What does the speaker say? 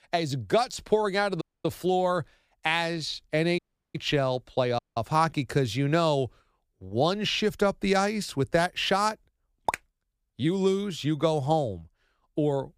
as guts pouring out of the floor, as NHL playoff hockey? Because you know, one shift up the ice with that shot, you lose, you go home. Or